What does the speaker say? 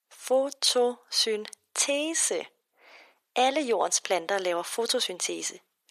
fotosyntese. Alle jordens planter laver fotosyntese.